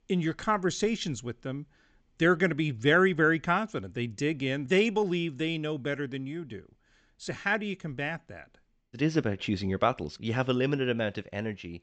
in your conversations with them, they're going to be very very confident they dig in they believe they know better than you do so how do you combat that it is about choosing your battles you have a limited amount of energy